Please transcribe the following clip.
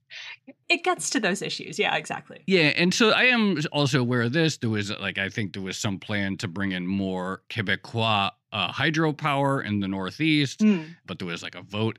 it gets to those issues yeah exactly yeah and so i am also aware of this there was like i think there was some plan to bring in more quebecois uh, hydropower in the Northeast, mm. but there was like a vote